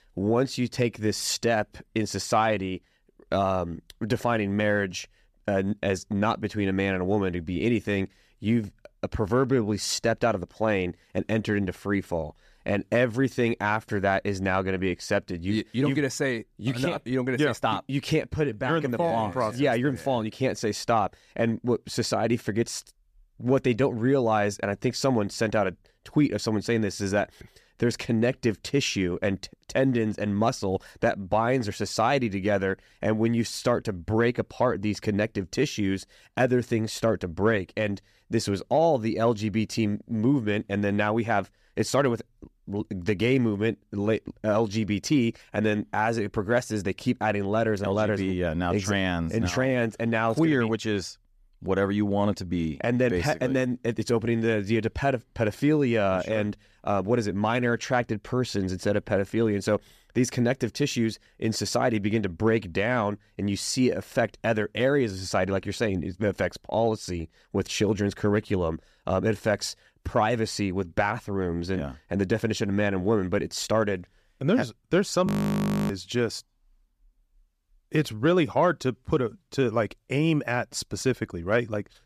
once you take this step in society, um, defining marriage uh, as not between a man and a woman to be anything, you've uh, proverbially stepped out of the plane and entered into free fall. And everything after that is now going to be accepted. You don't get to you know, say you can't. stop. You can't put it back in, in the box. Yeah, you're in the okay. fall. And you can't say stop. And what society forgets. What they don't realize, and I think someone sent out a tweet of someone saying this, is that there's connective tissue and t- tendons and muscle that binds our society together. And when you start to break apart these connective tissues, other things start to break. And this was all the LGBT movement, and then now we have. It started with the gay movement, LGBT, and then as it progresses, they keep adding letters and LGBT, letters. And, yeah, now trans and trans, and now, trans, and now it's queer, be- which is. Whatever you want it to be, and then pe- and then it's opening the the, the pedophilia sure. and uh, what is it minor attracted persons instead of pedophilia. And So these connective tissues in society begin to break down, and you see it affect other areas of society. Like you're saying, it affects policy with children's curriculum. Um, it affects privacy with bathrooms and, yeah. and the definition of man and woman. But it started, and there's ha- there's something is just. It's really hard to put a to like aim at specifically, right? Like,